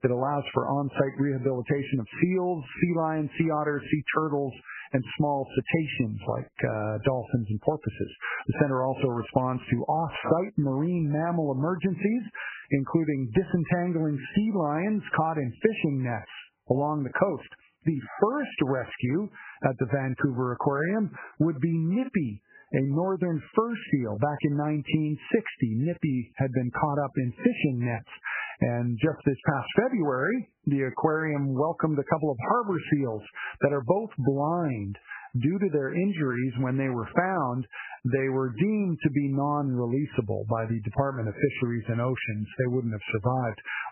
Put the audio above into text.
It allows for on site rehabilitation of seals, sea lions, sea otters, sea turtles, and small cetaceans like uh, dolphins and porpoises. The center also responds to off site marine mammal emergencies. Including disentangling sea lions caught in fishing nets along the coast. The first rescue at the Vancouver Aquarium would be Nippy, a northern fur seal. Back in 1960, Nippy had been caught up in fishing nets. And just this past February, the aquarium welcomed a couple of harbor seals that are both blind due to their injuries when they were found. They were deemed to be non-releasable by the Department of Fisheries and Oceans. They wouldn't have survived.